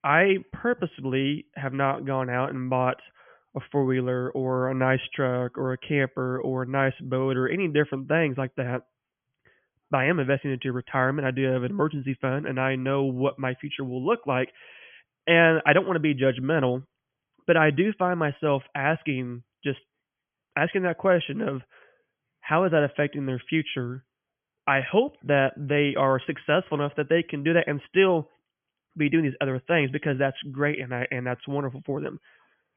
i purposely have not gone out and bought a four-wheeler or a nice truck or a camper or a nice boat or any different things like that I am investing into retirement. I do have an emergency fund and I know what my future will look like. And I don't want to be judgmental, but I do find myself asking just asking that question of how is that affecting their future? I hope that they are successful enough that they can do that and still be doing these other things because that's great and, I, and that's wonderful for them.